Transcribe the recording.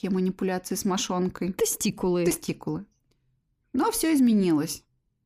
манипуляции с мошонкой. Тестикулы. Тестикулы. Но все изменилось,